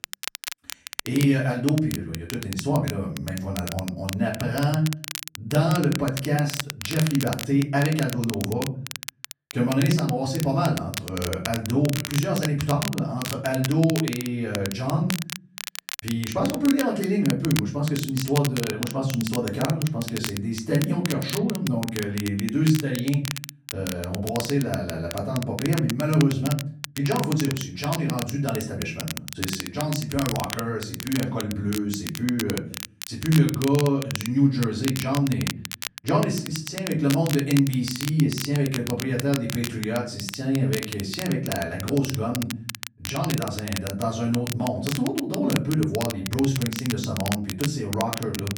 Et euh, Aldo, puis il ben, y a toute une histoire, mais là, même qu'on a, on, on apprend dans le podcast Jeff Liberté avec Aldo Nova, que à un moment donné, ça s'est embrassé pas mal entre euh, Aldo, plusieurs années plus tard, là, entre Aldo et euh, John. Puis je pense qu'on peut lire entre les lignes un peu. Moi, je pense que c'est une histoire de. Mmh. Moi, je pense que c'est une histoire de cœur. Je pense que c'est des Italiens au cœur chaud. Donc, les, les deux Italiens. Euh, ont brossé la, la, la patente, pas pire, mais malheureusement. Puis John, il faut dire aussi, John est rendu dans l'establishment. C'est, c'est, John, c'est plus un rocker, c'est plus un col bleu, c'est plus euh, c'est plus le gars du New Jersey. John, est, John il, il se tient avec le monde de NBC, il se tient avec le propriétaire des Patriots, il se tient avec, il se tient avec la, la grosse gomme. John est dans un, dans, dans un autre monde. Ça, c'est toujours drôle un peu de voir les Bro Springsteen de ce monde, puis tous ces rockers-là euh,